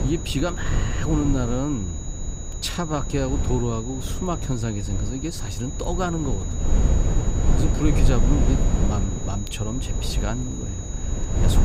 이게 비가 막 오는 날은 차 밖에하고 도로하고 수막 현상이 생겨서 이게 사실은 떠가는 거거든요. 그래서 브레이크 잡으면 이게 맘, 맘처럼 잡히지가 않는 거예요.